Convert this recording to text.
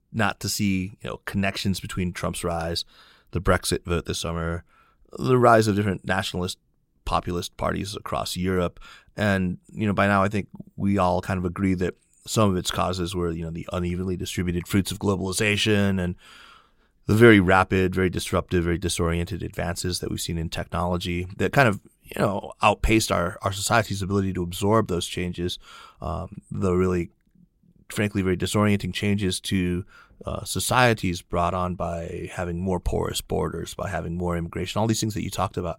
not to see you know connections between Trump's rise, the Brexit vote this summer, the rise of different nationalist, populist parties across Europe. And you know, by now I think we all kind of agree that some of its causes were, you know, the unevenly distributed fruits of globalization and the very rapid, very disruptive, very disoriented advances that we've seen in technology that kind of you know outpaced our our society's ability to absorb those changes. Um, the really, frankly, very disorienting changes to uh, societies brought on by having more porous borders, by having more immigration, all these things that you talked